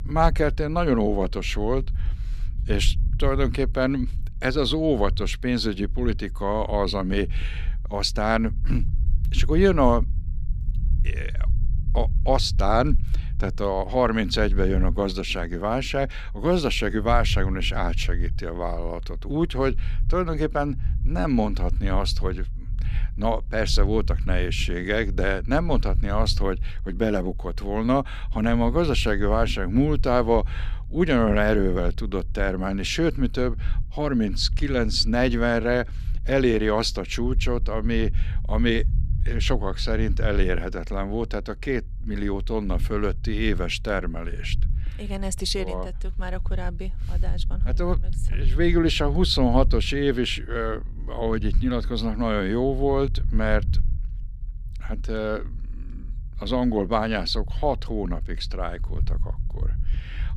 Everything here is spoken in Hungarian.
Mákertén nagyon óvatos volt, és tulajdonképpen ez az óvatos pénzügyi politika az, ami aztán. És akkor jön a, a, aztán, tehát a 31-ben jön a gazdasági válság, a gazdasági válságon is átsegíti a vállalatot. Úgy, hogy tulajdonképpen nem mondhatni azt, hogy na persze voltak nehézségek, de nem mondhatni azt, hogy, hogy belebukott volna, hanem a gazdasági válság múltáva ugyanolyan erővel tudott termelni, sőt, mi több, 39-40-re eléri azt a csúcsot, ami, ami sokak szerint elérhetetlen volt, tehát a két millió tonna fölötti éves termelést. Igen, ezt is érintettük a... már a korábbi adásban. Hát és végül is a 26-os év is, eh, ahogy itt nyilatkoznak, nagyon jó volt, mert hát, eh, az angol bányászok hat hónapig sztrájkoltak akkor.